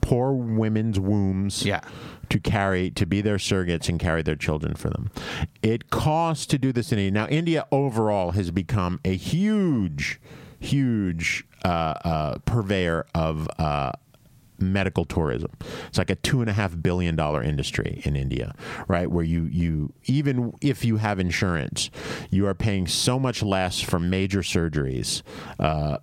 poor women's wombs, yeah. to carry to be their surrogates and carry their children for them. It costs to do this in India now. India overall has become a huge, huge uh, uh, purveyor of uh, medical tourism. It's like a two and a half billion dollar industry in India, right? Where you you even if you have insurance. You are paying so much less for major surgeries, uh,